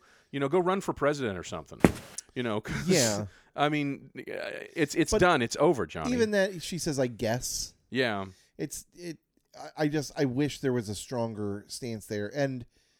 you know, go run for president or something, you know. Cause, yeah. I mean, it's it's but done. It's over, John. Even that she says, I guess. Yeah. It's, it. I just, I wish there was a stronger stance there. And